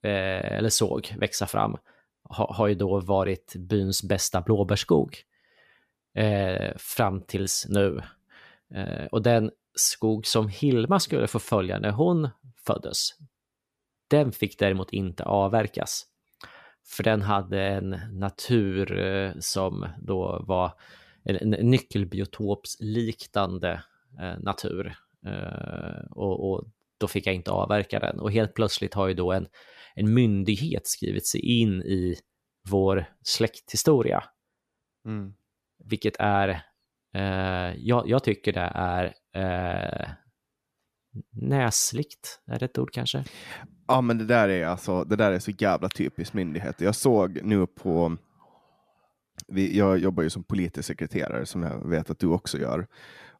eller såg växa fram, har ju då varit byns bästa blåbärskog Fram tills nu. Och den skog som Hilma skulle få följa när hon föddes, den fick däremot inte avverkas. För den hade en natur som då var en nyckelbiotopsliknande natur. Och, och då fick jag inte avverka den. Och helt plötsligt har ju då en, en myndighet skrivit sig in i vår släkthistoria. Mm. Vilket är, eh, jag, jag tycker det är eh, näsligt, är det ett ord kanske? Ja, men det där, är alltså, det där är så jävla typiskt myndighet, Jag såg nu på, jag jobbar ju som politisk sekreterare som jag vet att du också gör.